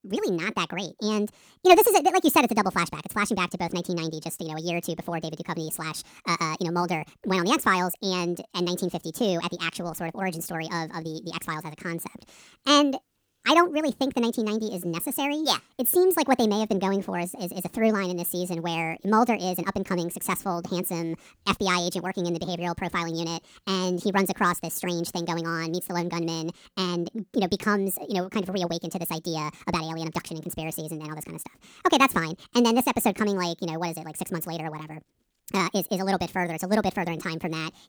really not that great and you know this is a like you said it's a double flashback it's flashing back to both 1990 just you know a year or two before david Duchovny slash uh, uh you know mulder went on the x-files and and 1952 at the actual sort of origin story of of the the x-files as a concept and i don't really think the 1990 is necessary yeah it seems like what they may have been going for is is, is a through line in this season where Mulder is an up and coming, successful, handsome FBI agent working in the behavioral profiling unit. And he runs across this strange thing going on, meets the lone gunman. And you know, becomes, you know, kind of reawakened to this idea about alien abduction and conspiracies and, and all this kind of stuff. Okay, that's fine. And then this episode coming like, you know, what is it, like six months later or whatever, uh, is is a little bit further. It's a little bit further in time from that.